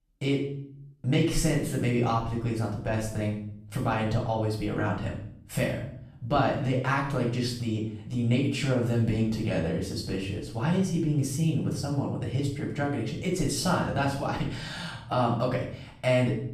it makes sense that maybe optically it's not the best thing for Biden to always be around him. Fair. But they act like just the, the nature of them being together is suspicious. Why is he being seen with someone with a history of drug addiction? It's his son. That's why. Um, okay, and